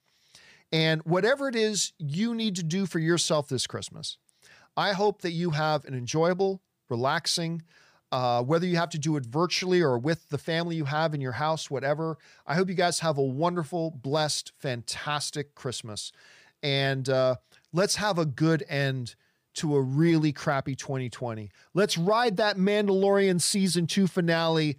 And whatever it is you need to do for yourself this Christmas, I hope that you have an enjoyable, relaxing, uh, whether you have to do it virtually or with the family you have in your house, whatever. I hope you guys have a wonderful, blessed, fantastic Christmas. And uh, let's have a good end. To a really crappy 2020. Let's ride that Mandalorian season two finale